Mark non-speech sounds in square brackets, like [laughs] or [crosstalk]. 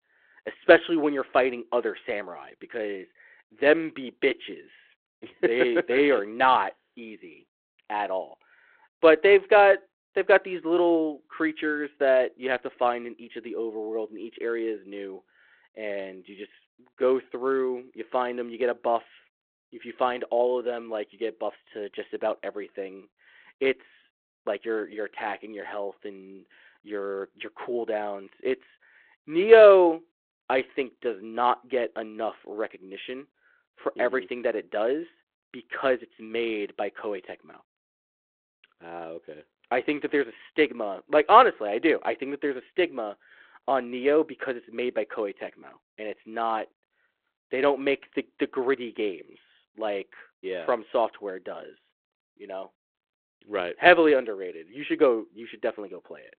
Especially when you're fighting other samurai, because them be bitches. They, [laughs] they are not easy at all. But they've got they've got these little creatures that you have to find in each of the overworld. And each area is new, and you just go through. You find them. You get a buff. If you find all of them, like you get buffs to just about everything. It's like your, your attack and your health and your your cooldowns. It's Neo. I think does not get enough recognition for mm-hmm. everything that it does because it's made by Koei Tecmo. Ah, okay. I think that there's a stigma. Like honestly, I do. I think that there's a stigma on Neo because it's made by Koei Tecmo. And it's not they don't make the the gritty games like yeah. from software does, you know? Right. Heavily underrated. You should go, you should definitely go play it.